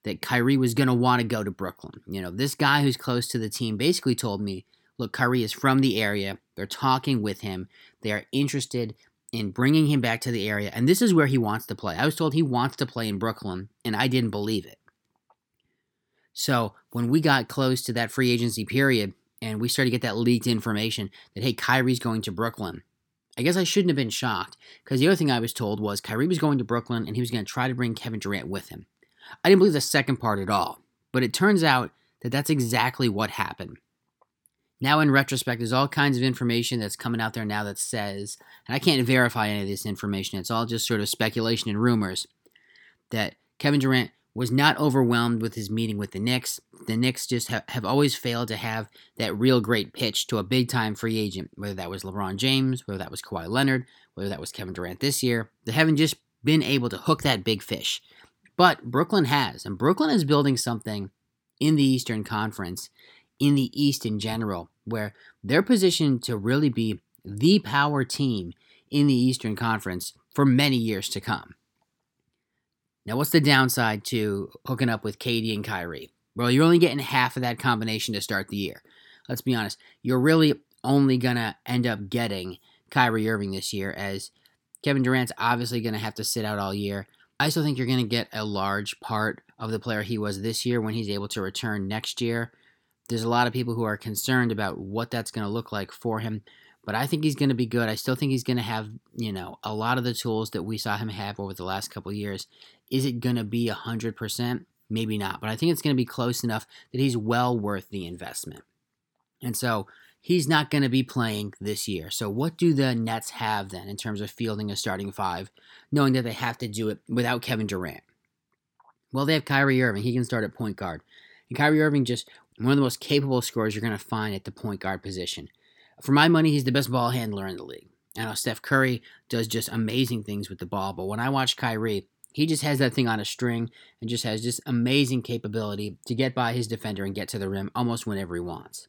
that Kyrie was going to want to go to Brooklyn. You know, this guy who's close to the team basically told me, look, Kyrie is from the area. They're talking with him. They are interested in bringing him back to the area. And this is where he wants to play. I was told he wants to play in Brooklyn, and I didn't believe it. So, when we got close to that free agency period and we started to get that leaked information that, hey, Kyrie's going to Brooklyn. I guess I shouldn't have been shocked because the other thing I was told was Kyrie was going to Brooklyn and he was going to try to bring Kevin Durant with him. I didn't believe the second part at all, but it turns out that that's exactly what happened. Now, in retrospect, there's all kinds of information that's coming out there now that says, and I can't verify any of this information, it's all just sort of speculation and rumors that Kevin Durant. Was not overwhelmed with his meeting with the Knicks. The Knicks just ha- have always failed to have that real great pitch to a big time free agent, whether that was LeBron James, whether that was Kawhi Leonard, whether that was Kevin Durant this year. They haven't just been able to hook that big fish. But Brooklyn has, and Brooklyn is building something in the Eastern Conference, in the East in general, where they're positioned to really be the power team in the Eastern Conference for many years to come. Now, what's the downside to hooking up with Katie and Kyrie? Well, you're only getting half of that combination to start the year. Let's be honest. You're really only going to end up getting Kyrie Irving this year, as Kevin Durant's obviously going to have to sit out all year. I still think you're going to get a large part of the player he was this year when he's able to return next year. There's a lot of people who are concerned about what that's going to look like for him but I think he's going to be good. I still think he's going to have, you know, a lot of the tools that we saw him have over the last couple of years. Is it going to be 100%? Maybe not, but I think it's going to be close enough that he's well worth the investment. And so, he's not going to be playing this year. So, what do the Nets have then in terms of fielding a starting five, knowing that they have to do it without Kevin Durant? Well, they have Kyrie Irving. He can start at point guard. And Kyrie Irving just one of the most capable scorers you're going to find at the point guard position. For my money, he's the best ball handler in the league. I know Steph Curry does just amazing things with the ball, but when I watch Kyrie, he just has that thing on a string and just has this amazing capability to get by his defender and get to the rim almost whenever he wants.